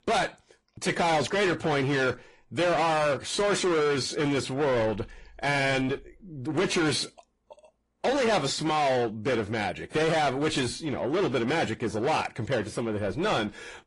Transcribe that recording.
But to Kyle's greater point here, there are sorcerers in this world and Witchers only have a small bit of magic. They have, which is, you know, a little bit of magic is a lot compared to someone that has none.